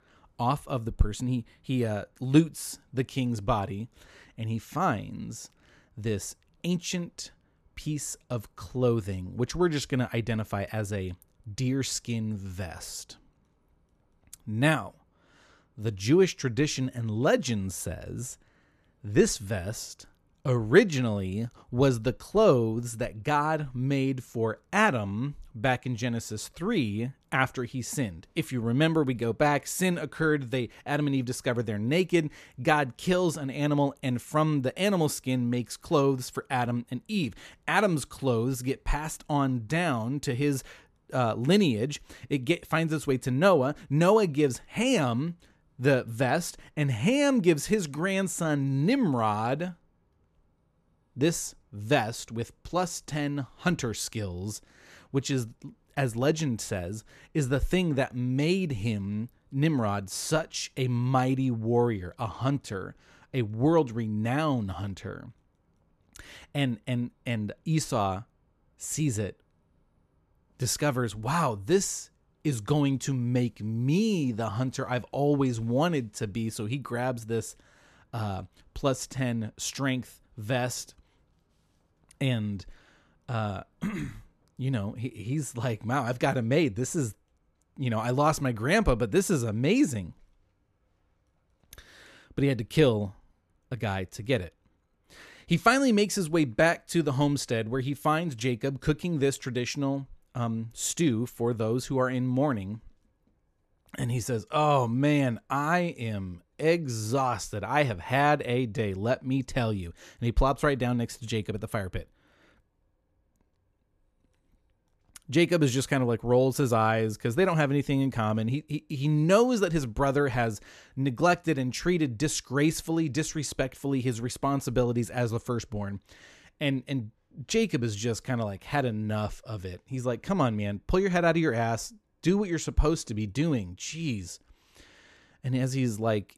off of the person, he he uh, loots the king's body, and he finds this ancient piece of clothing, which we're just going to identify as a deerskin vest. Now, the jewish tradition and legend says this vest originally was the clothes that god made for adam back in genesis 3 after he sinned if you remember we go back sin occurred they adam and eve discover they're naked god kills an animal and from the animal skin makes clothes for adam and eve adam's clothes get passed on down to his uh, lineage it get, finds its way to noah noah gives ham the vest and ham gives his grandson nimrod this vest with plus 10 hunter skills which is as legend says is the thing that made him nimrod such a mighty warrior a hunter a world renowned hunter and and and esau sees it discovers wow this is going to make me the hunter i've always wanted to be so he grabs this uh, plus 10 strength vest and uh, you know he, he's like wow i've got a maid this is you know i lost my grandpa but this is amazing but he had to kill a guy to get it he finally makes his way back to the homestead where he finds jacob cooking this traditional um, stew for those who are in mourning, and he says, "Oh man, I am exhausted. I have had a day. Let me tell you." And he plops right down next to Jacob at the fire pit. Jacob is just kind of like rolls his eyes because they don't have anything in common. He, he he knows that his brother has neglected and treated disgracefully, disrespectfully his responsibilities as the firstborn, and and. Jacob has just kind of like had enough of it. He's like, Come on, man, pull your head out of your ass. Do what you're supposed to be doing. Jeez. And as he's like,